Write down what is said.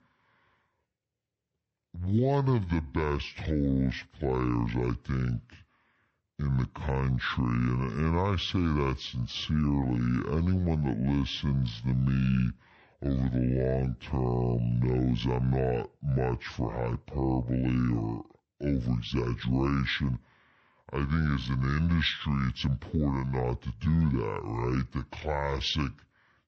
One of the best totals players, I think, in the country. And and I say that sincerely. Anyone that listens to me over the long term knows I'm not much for hyperbole or over exaggeration. I think, as an industry, it's important not to do that, right? The classic,